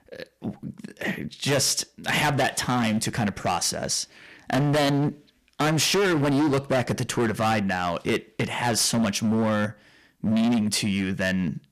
just have that time to kind of process and then i'm sure when you look back at the tour divide now it it has so much more meaning to you than